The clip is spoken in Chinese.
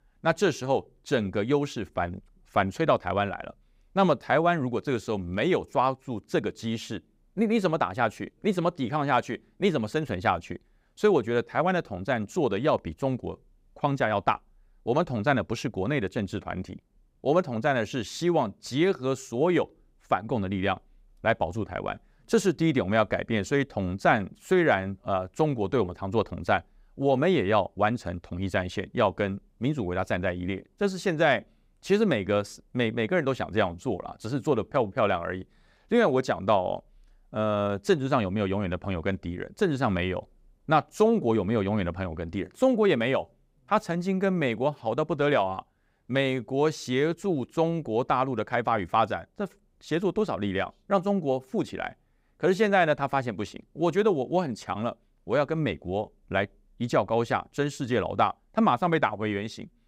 。那这时候整个优势反反吹到台湾来了。那么台湾如果这个时候没有抓住这个机势，你你怎么打下去？你怎么抵抗下去？你怎么生存下去？所以我觉得台湾的统战做的要比中国框架要大。我们统战呢不是国内的政治团体，我们统战呢是希望结合所有反共的力量来保住台湾。这是第一点，我们要改变。所以统战虽然呃，中国对我们堂做统战，我们也要完成统一战线，要跟民主国家站在一列。这是现在其实每个每每个人都想这样做了，只是做的漂不漂亮而已。另外我讲到、哦、呃，政治上有没有永远的朋友跟敌人？政治上没有。那中国有没有永远的朋友跟敌人？中国也没有。他曾经跟美国好到不得了啊！美国协助中国大陆的开发与发展，这协助多少力量让中国富起来？可是现在呢，他发现不行，我觉得我我很强了，我要跟美国来一较高下，争世界老大。他马上被打回原形